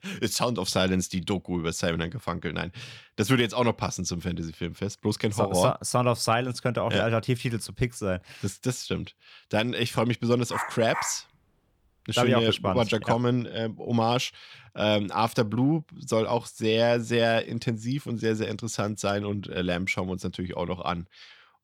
Sound of Silence, die Doku über Simon and Nein. Das würde jetzt auch noch passen zum Fantasy-Filmfest. Bloß kein Horror. Sound of Silence könnte auch äh, der Alternativtitel zu Pix sein. Das, das stimmt. Dann, ich freue mich besonders auf Crabs. Eine da schöne kommen ja. Hommage. Ähm, After Blue soll auch sehr, sehr intensiv und sehr, sehr interessant sein. Und äh, Lamb schauen wir uns natürlich auch noch an.